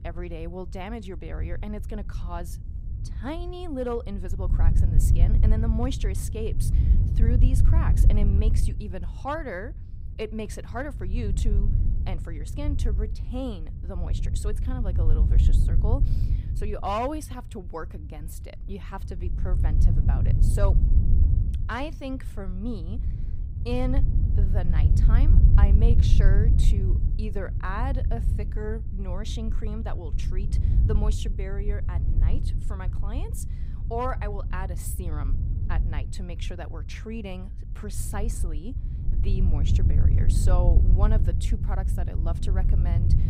every day will damage your barrier and it's going to cause tiny little invisible cracks in the skin and then the moisture escapes through these cracks and it makes you even harder it makes it harder for you to and for your skin to retain the moisture so it's kind of like a little vicious circle so you always have to work against it you have to be preventive about it so i think for me in the nighttime, I make sure to either add a thicker nourishing cream that will treat the moisture barrier at night for my clients, or I will add a serum at night to make sure that we're treating precisely the moisture barrier. So one of the two products that I love to recommend,